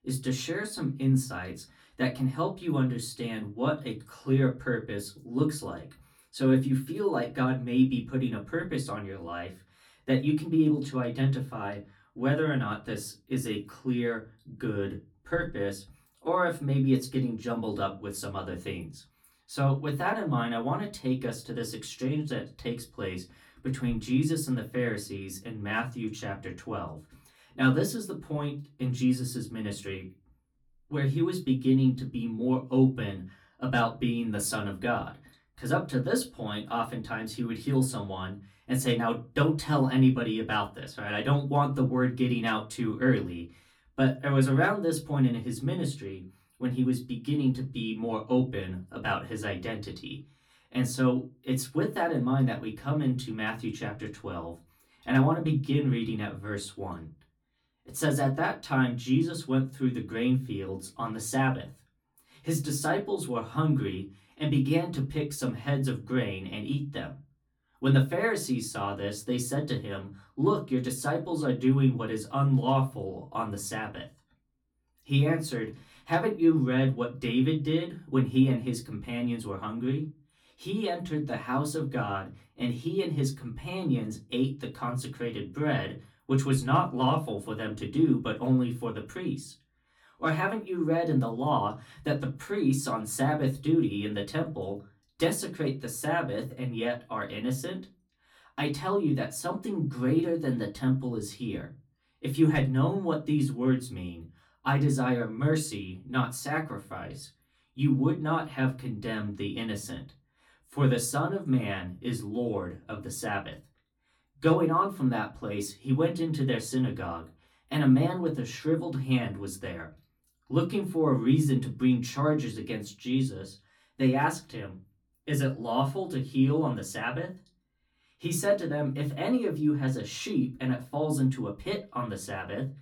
is to share some insights that can help you understand what a clear purpose looks like so, if you feel like God may be putting a purpose on your life, that you can be able to identify whether or not this is a clear, good purpose, or if maybe it's getting jumbled up with some other things. So, with that in mind, I want to take us to this exchange that takes place between Jesus and the Pharisees in Matthew chapter 12. Now, this is the point in Jesus' ministry where he was beginning to be more open about being the Son of God. Because up to this point, oftentimes he would heal someone and say, Now, don't tell anybody about this, right? I don't want the word getting out too early. But it was around this point in his ministry when he was beginning to be more open about his identity. And so it's with that in mind that we come into Matthew chapter 12. And I want to begin reading at verse 1. It says, At that time, Jesus went through the grain fields on the Sabbath. His disciples were hungry and began to pick some heads of grain and eat them. When the Pharisees saw this, they said to him, Look, your disciples are doing what is unlawful on the Sabbath. He answered, Haven't you read what David did when he and his companions were hungry? He entered the house of God and he and his companions ate the consecrated bread, which was not lawful for them to do, but only for the priests. Or haven't you read in the law that the priests on Sabbath duty in the temple desecrate the Sabbath and yet are innocent? I tell you that something greater than the temple is here. If you had known what these words mean, I desire mercy, not sacrifice, you would not have condemned the innocent. For the Son of Man is Lord of the Sabbath. Going on from that place, he went into their synagogue, and a man with a shriveled hand was there. Looking for a reason to bring charges against Jesus, they asked him, Is it lawful to heal on the Sabbath? He said to them, If any of you has a sheep and it falls into a pit on the Sabbath,